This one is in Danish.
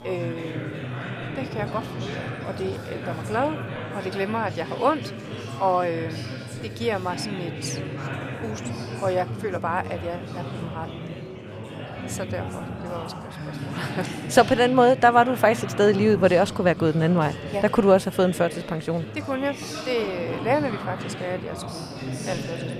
øh, det kan jeg godt finde ud af, og det øh, gør mig glad, og det glemmer, at jeg har ondt, og øh, det giver mig sådan et boost, og jeg føler bare, at jeg er på den rette hylde. Så derfor, det var også et godt spørgsmål. Så på den måde, der var du faktisk et sted i livet, hvor det også kunne være gået den anden vej. Ja. Der kunne du også have fået en førtidspension. Det kunne jeg. Det lærte vi faktisk have, at jeg skulle have en